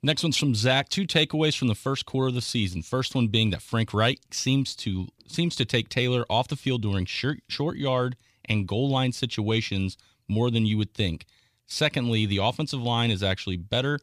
next one's from zach two takeaways from the first quarter of the season first one being that frank wright seems to seems to take taylor off the field during short, short yard and goal line situations more than you would think secondly the offensive line is actually better